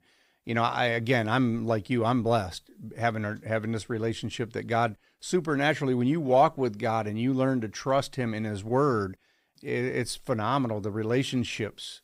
you know, I, again, I'm like you, I'm blessed having, having this relationship that God supernaturally, when you walk with God and you learn to trust him in his word, it, it's phenomenal. The relationships,